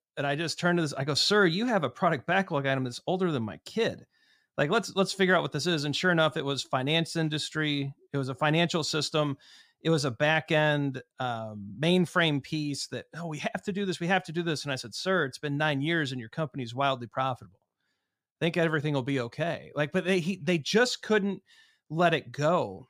And I just turned to this, I go, sir, you have a product backlog item that's older than my kid. Like, let's let's figure out what this is, and sure enough, it was finance industry. It was a financial system. It was a back end um, mainframe piece that. Oh, we have to do this. We have to do this. And I said, Sir, it's been nine years, and your company is wildly profitable. I think everything will be okay. Like, but they he, they just couldn't let it go.